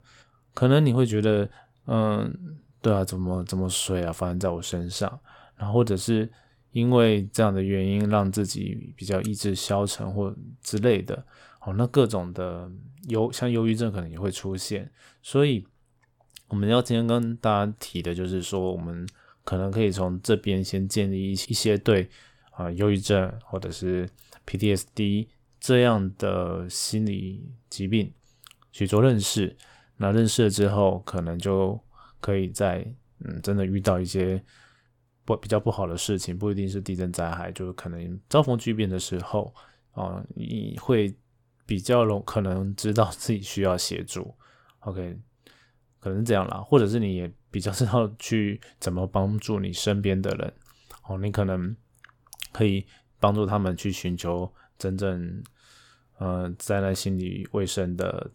。可能你会觉得，嗯，对啊，怎么怎么水啊发生在我身上，然后或者是因为这样的原因让自己比较意志消沉或之类的。好、哦，那各种的忧，像忧郁症可能也会出现，所以我们要今天跟大家提的就是说，我们可能可以从这边先建立一一些对啊忧郁症或者是 PTSD 这样的心理疾病去做认识。那认识了之后，可能就可以在嗯真的遇到一些不比较不好的事情，不一定是地震灾害，就是可能遭逢巨变的时候啊，你、呃、会。比较容可能知道自己需要协助，OK，可能是这样啦，或者是你也比较知道去怎么帮助你身边的人，哦，你可能可以帮助他们去寻求真正，嗯、呃，在那心理卫生的